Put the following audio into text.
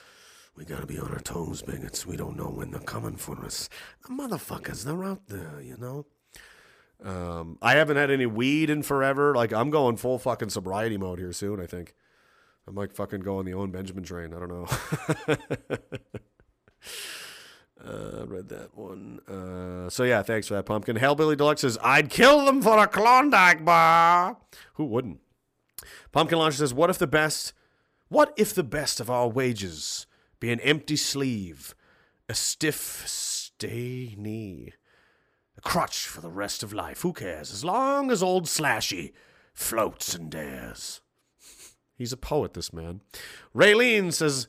we got to be on our toes, bigots. We don't know when they're coming for us. The motherfuckers, they're out there, you know? Um, I haven't had any weed in forever. Like I'm going full fucking sobriety mode here soon. I think I'm like fucking go on the Owen Benjamin train. I don't know. uh, read that one. Uh, so yeah, thanks for that, Pumpkin. Hellbilly Deluxe says, "I'd kill them for a Klondike bar." Who wouldn't? Pumpkin Launcher says, "What if the best? What if the best of our wages be an empty sleeve, a stiff stay knee?" crutch for the rest of life who cares as long as old slashy floats and dares he's a poet this man raylene says